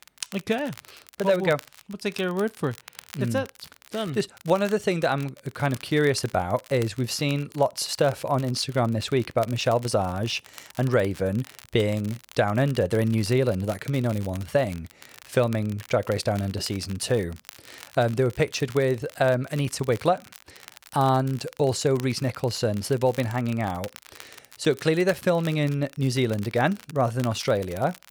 Okay. But well, there we go. We'll take your word for it. That's mm. it. Done. Just one other thing that I'm kind of curious about is we've seen lots of stuff on Instagram this week about Michelle Visage and Raven being down under. They're in New Zealand. That can mean only one thing filming Drag Race Down Under season two. Um, they were pictured with um, Anita Wiglet and also Reese Nicholson. So they've all been hanging out. So clearly they're filming in New Zealand again rather than Australia.